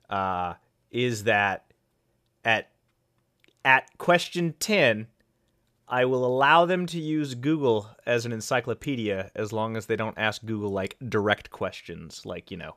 is that at, at question ten, I will allow them to use Google as an encyclopedia as long as they don't ask Google like direct questions, like you know,